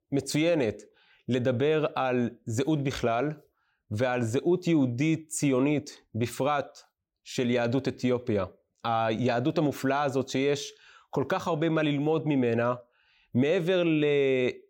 מצוינת לדבר על זהות בכלל ועל זהות יהודית ציונית בפרט של יהדות אתיופיה. היהדות המופלאה הזאת שיש כל כך הרבה מה ללמוד ממנה מעבר ל-